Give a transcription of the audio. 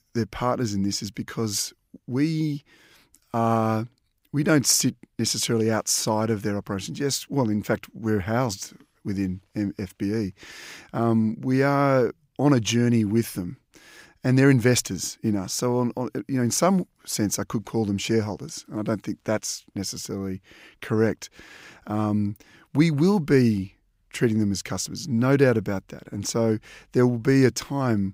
they're partners in this is because we are—we don't sit necessarily outside of their operations. Yes, well, in fact, we're housed within FBE. Um, we are on a journey with them, and they're investors in us. So on, on, you know, in some sense, I could call them shareholders, and I don't think that's necessarily correct. Um, we will be Treating them as customers, no doubt about that. And so there will be a time